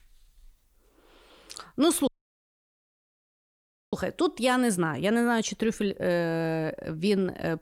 Ну, слухай, тут я не знаю. Я не знаю, чи Трюфель е- він е-